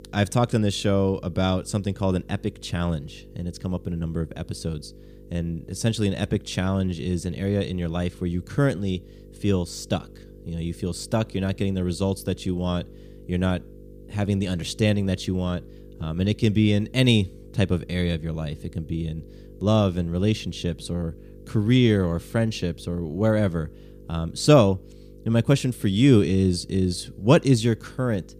I've talked on this show about something called an epic challenge and it's come up in a number of episodes. And essentially, an epic challenge is an area in your life where you currently, Feel stuck, you know. You feel stuck. You're not getting the results that you want. You're not having the understanding that you want. Um, And it can be in any type of area of your life. It can be in love and relationships, or career, or friendships, or wherever. Um, So, my question for you is: Is what is your current